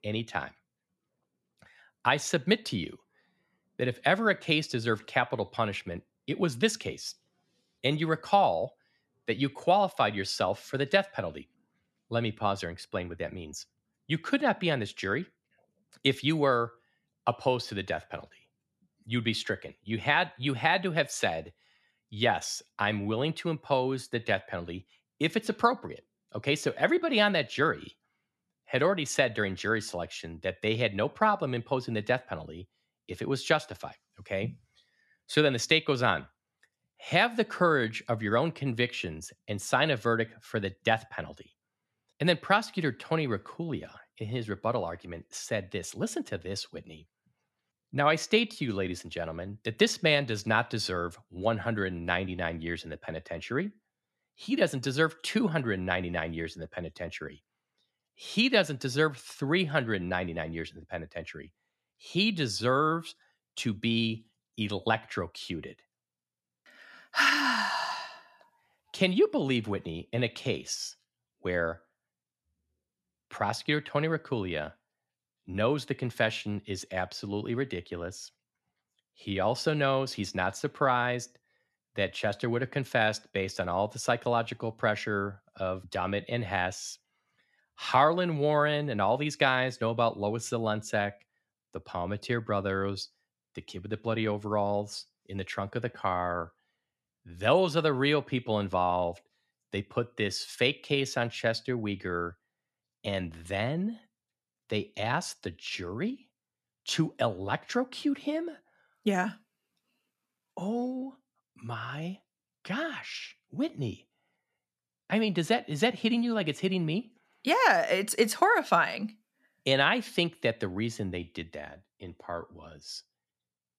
any time i submit to you that if ever a case deserved capital punishment it was this case and you recall that you qualified yourself for the death penalty let me pause there and explain what that means you could not be on this jury if you were opposed to the death penalty you'd be stricken you had you had to have said yes i'm willing to impose the death penalty if it's appropriate okay so everybody on that jury had already said during jury selection that they had no problem imposing the death penalty if it was justified okay so then the state goes on have the courage of your own convictions and sign a verdict for the death penalty and then prosecutor tony raculia in his rebuttal argument said this listen to this whitney now, I state to you, ladies and gentlemen, that this man does not deserve 199 years in the penitentiary. He doesn't deserve 299 years in the penitentiary. He doesn't deserve 399 years in the penitentiary. He deserves to be electrocuted. Can you believe, Whitney, in a case where prosecutor Tony Reculia Knows the confession is absolutely ridiculous. He also knows he's not surprised that Chester would have confessed based on all the psychological pressure of Dummit and Hess. Harlan Warren and all these guys know about Lois Zelensk, the palmateer Brothers, the kid with the bloody overalls in the trunk of the car. Those are the real people involved. They put this fake case on Chester Wieger, and then they asked the jury to electrocute him yeah oh my gosh whitney i mean does that is that hitting you like it's hitting me yeah it's it's horrifying and i think that the reason they did that in part was